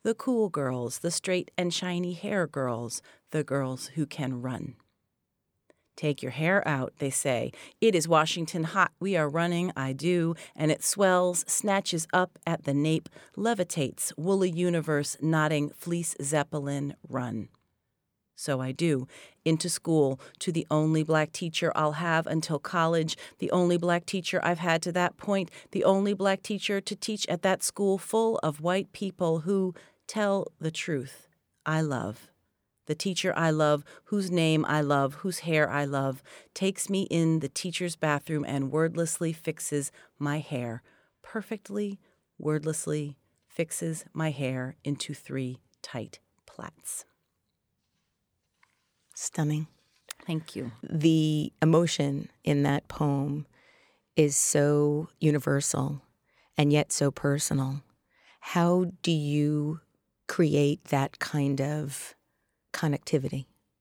the cool girls, the straight and shiny hair girls, the girls who can run. Take your hair out, they say, it is Washington hot, we are running, I do, and it swells, snatches up at the nape, levitates, woolly universe, nodding fleece zeppelin, run. So I do, into school to the only black teacher I'll have until college, the only black teacher I've had to that point, the only black teacher to teach at that school full of white people who, tell the truth, I love. The teacher I love, whose name I love, whose hair I love, takes me in the teacher's bathroom and wordlessly fixes my hair, perfectly wordlessly fixes my hair into three tight plaits. Stunning. Thank you. The emotion in that poem is so universal and yet so personal. How do you create that kind of connectivity